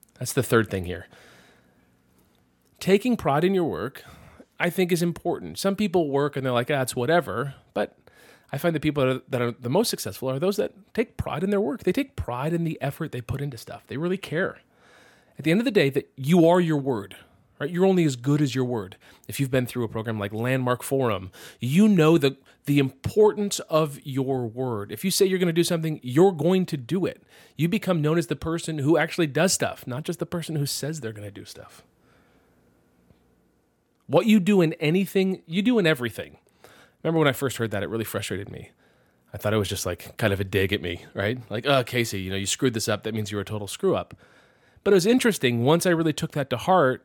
that's the third thing here taking pride in your work i think is important some people work and they're like that's ah, whatever but I find the that people that are, that are the most successful are those that take pride in their work. They take pride in the effort they put into stuff. They really care. At the end of the day, that you are your word. Right? You're only as good as your word. If you've been through a program like Landmark Forum, you know the the importance of your word. If you say you're going to do something, you're going to do it. You become known as the person who actually does stuff, not just the person who says they're going to do stuff. What you do in anything, you do in everything. Remember when I first heard that it really frustrated me. I thought it was just like kind of a dig at me, right? Like, "Oh, Casey, you know, you screwed this up, that means you're a total screw-up." But it was interesting, once I really took that to heart